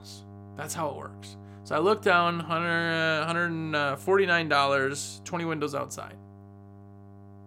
That's how it works. So I look down 149, 20 windows outside.